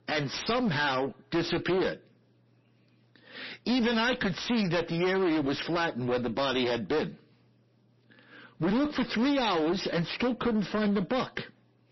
and somehow disappeared. Even I could see that the area was flattened where the body had been. We looked for three hours and still couldn't find the buck.